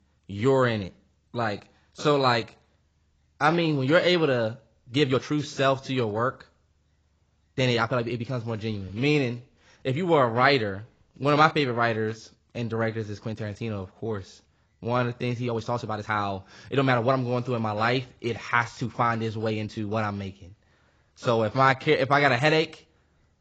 you're in it. Like so like I mean when you're able to give your true self to your work then it, I feel like it becomes more genuine. Meaning if you were a writer, one of my favorite writers and directors is Quentin Tarantino, of course. One of the things he always talks about is how it don't matter what I'm going through in my life, it has to find its way into what I'm making. So if my if I got a headache